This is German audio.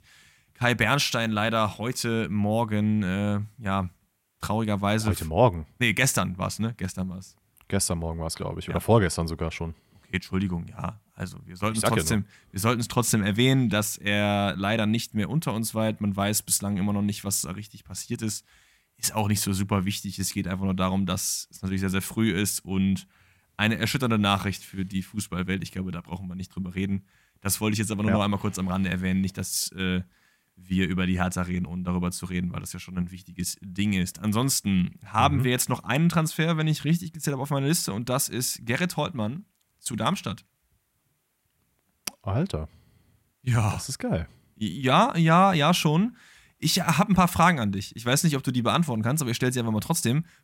Kai Bernstein leider heute Morgen, äh, ja, traurigerweise. Heute Morgen? F- nee, gestern war es, ne? Gestern war es. Gestern Morgen war es, glaube ich, ja. oder vorgestern sogar schon. Okay, Entschuldigung, ja. Also wir sollten, trotzdem, so. wir sollten es trotzdem erwähnen, dass er leider nicht mehr unter uns weit. Man weiß bislang immer noch nicht, was da richtig passiert ist. Ist auch nicht so super wichtig. Es geht einfach nur darum, dass es natürlich sehr, sehr früh ist und eine erschütternde Nachricht für die Fußballwelt. Ich glaube, da brauchen wir nicht drüber reden. Das wollte ich jetzt aber nur ja. noch einmal kurz am Rande erwähnen, nicht, dass äh, wir über die Hertha reden, ohne darüber zu reden, weil das ja schon ein wichtiges Ding ist. Ansonsten haben mhm. wir jetzt noch einen Transfer, wenn ich richtig gezählt habe, auf meiner Liste und das ist Gerrit Holtmann. Zu Darmstadt. Alter. Ja. Das ist geil. Ja, ja, ja, schon. Ich habe ein paar Fragen an dich. Ich weiß nicht, ob du die beantworten kannst, aber ich stelle sie einfach mal trotzdem.